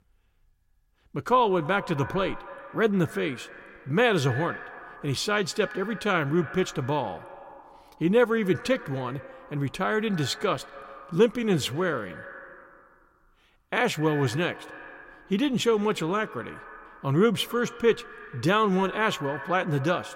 McCall went back to the plate, red in the face, mad as a hornet, and he sidestepped every time Rube pitched a ball. He never even ticked one and retired in disgust. Limping and swearing. Ashwell was next. He didn't show much alacrity. On Rube's first pitch, down went Ashwell flat in the